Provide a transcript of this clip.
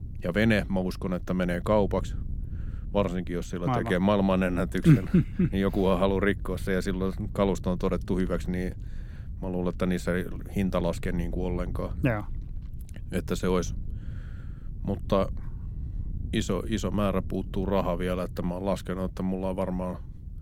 Ja vene, mä uskon, että menee kaupaksi, varsinkin jos sillä Maailman. tekee maailmanennätyksen, niin jokuhan haluaa rikkoa se ja silloin kalusto on todettu hyväksi, niin Mä luulen, että niissä ei hinta laske niinku ollenkaan, Jaa. että se olisi. mutta iso, iso määrä puuttuu raha vielä, että mä oon laskenut, että mulla on varmaan